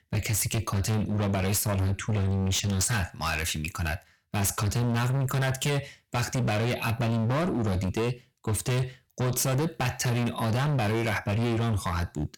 و کسی که کاتم او را برای سالهای طولانی می شناسد معرفی می کند و از کاتم نقل می که وقتی برای اولین بار او را دیده گفته قدساده بدترین آدم برای رهبری ایران خواهد بود